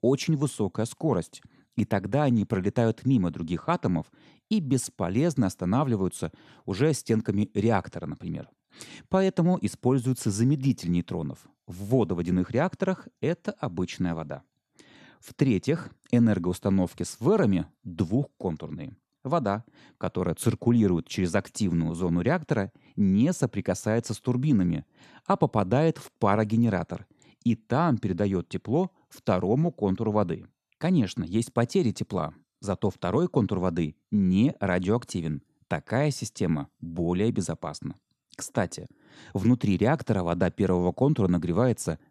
очень высокая скорость, и тогда они пролетают мимо других атомов и бесполезно останавливаются уже стенками реактора, например. Поэтому используется замедлитель нейтронов. В водоводяных реакторах это обычная вода. В-третьих, энергоустановки с верами двухконтурные. Вода, которая циркулирует через активную зону реактора, не соприкасается с турбинами, а попадает в парогенератор, и там передает тепло второму контуру воды. Конечно, есть потери тепла, зато второй контур воды не радиоактивен. Такая система более безопасна. Кстати, внутри реактора вода первого контура нагревается